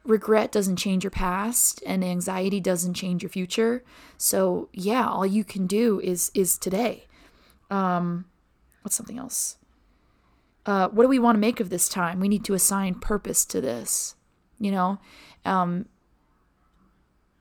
regret doesn't change your past and anxiety doesn't change your future. So yeah, all you can do is is today. Um, what's something else? Uh, what do we want to make of this time? We need to assign purpose to this. You know, um,